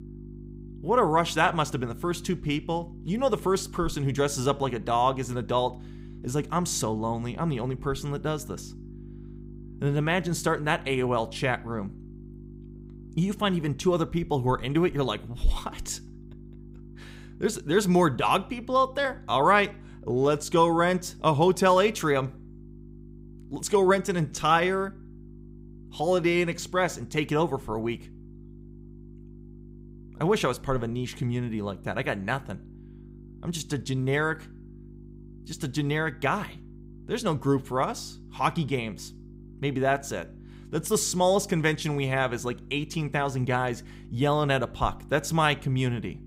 What a rush that must have been the first two people. You know the first person who dresses up like a dog as an adult is like, "I'm so lonely. I'm the only person that does this." And then imagine starting that AOL chat room. You find even two other people who are into it, you're like, "What? there's there's more dog people out there?" All right, let's go rent a hotel atrium. Let's go rent an entire Holiday Inn Express and take it over for a week. I wish I was part of a niche community like that. I got nothing. I'm just a generic just a generic guy. There's no group for us. Hockey games. Maybe that's it. That's the smallest convention we have is like 18,000 guys yelling at a puck. That's my community.